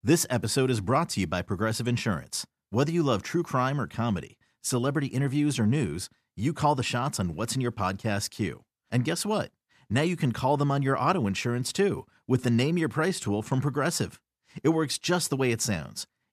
This episode is brought to you by Progressive Insurance. Whether you love true crime or comedy, celebrity interviews or news, you call the shots on what's in your podcast queue. And guess what? Now you can call them on your auto insurance too with the Name Your Price tool from Progressive. It works just the way it sounds.